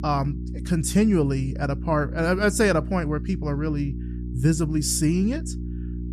um, continually at a part. I'd say at a point where people are really visibly seeing it.